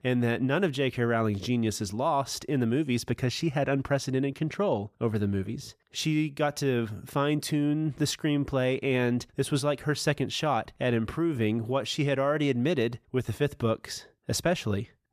and that none of J.K. Rowling's genius is lost in the movies because she had unprecedented control over the movies. She got to fine-tune the screenplay and this was like her second shot at improving what she had already admitted with the fifth books, especially